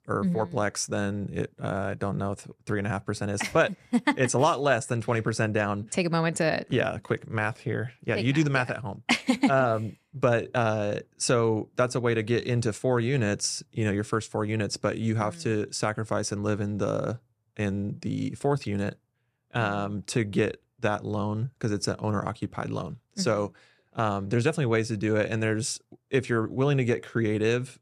or fourplex mm-hmm. then i uh, don't know if th- 3.5% is but it's a lot less than 20% down take a moment to yeah quick math here yeah you do the math out. at home um, but uh, so that's a way to get into four units you know your first four units but you have mm-hmm. to sacrifice and live in the in the fourth unit um, to get that loan because it's an owner-occupied loan mm-hmm. so um, there's definitely ways to do it. And there's, if you're willing to get creative,